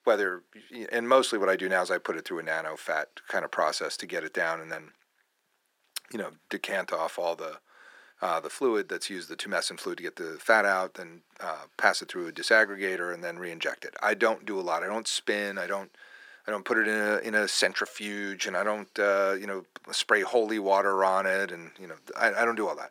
whether, and mostly what I do now is I put it through a nano fat kind of process to get it down and then, you know, decant off all the uh, the fluid that's used, the tumescent fluid to get the fat out, then uh, pass it through a disaggregator and then reinject it. I don't do a lot. I don't spin. I don't. I don't put it in a, in a centrifuge, and I don't, uh, you know, spray holy water on it, and you know, I, I don't do all